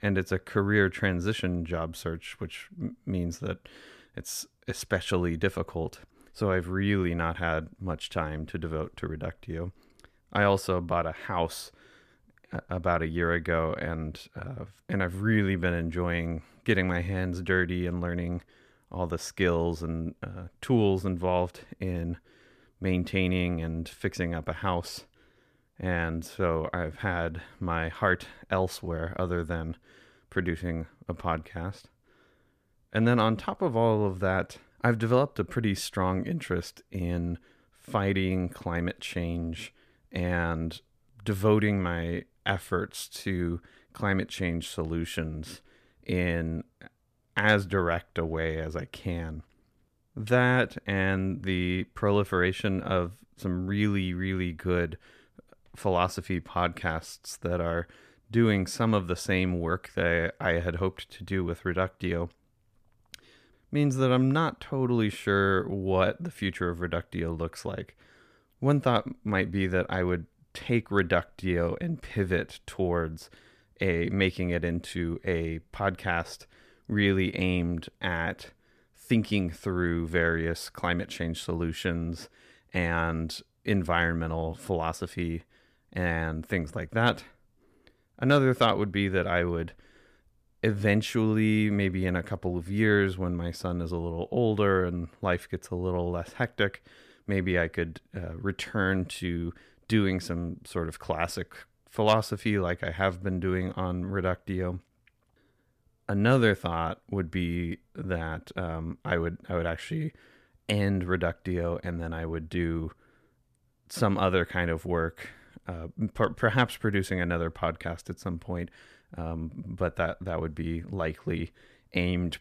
and it's a career transition job search which m- means that it's especially difficult so i've really not had much time to devote to reductio i also bought a house a- about a year ago and uh, and i've really been enjoying getting my hands dirty and learning all the skills and uh, tools involved in maintaining and fixing up a house. And so I've had my heart elsewhere other than producing a podcast. And then on top of all of that, I've developed a pretty strong interest in fighting climate change and devoting my efforts to climate change solutions in as direct a way as i can that and the proliferation of some really really good philosophy podcasts that are doing some of the same work that i had hoped to do with reductio means that i'm not totally sure what the future of reductio looks like one thought might be that i would take reductio and pivot towards a making it into a podcast Really aimed at thinking through various climate change solutions and environmental philosophy and things like that. Another thought would be that I would eventually, maybe in a couple of years when my son is a little older and life gets a little less hectic, maybe I could uh, return to doing some sort of classic philosophy like I have been doing on Reductio. Another thought would be that um, I would I would actually end Reductio and then I would do some other kind of work, uh, p- perhaps producing another podcast at some point. Um, but that, that would be likely aimed